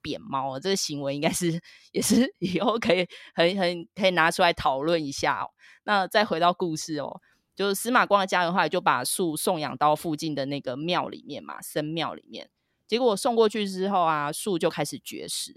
扁猫、哦、这个行为，应该是也是以后可以很很可以拿出来讨论一下哦。那再回到故事哦，就是司马光的家人话，就把树送养到附近的那个庙里面嘛，神庙里面。结果送过去之后啊，树就开始绝食